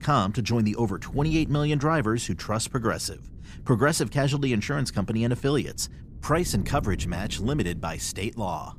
to join the over 28 million drivers who trust Progressive. Progressive Casualty Insurance Company and Affiliates. Price and coverage match limited by state law.